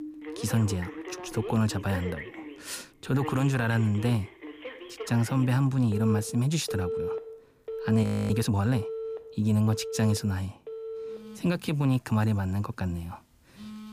기선제압, 축주도권을 잡아야 한다고. 저도 그런 줄 알았는데 직장 선배 한 분이 이런 말씀 해주시더라고요. 아내 네, 이겨서 뭐할래? 이기는 건 직장에서 나해. 생각해보니 그 말이 맞는 것 같네요.